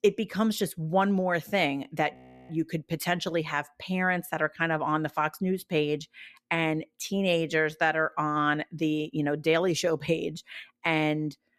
it becomes just one more thing that you could potentially have parents that are kind of on the Fox News page and teenagers that are on the, you know, Daily Show page. And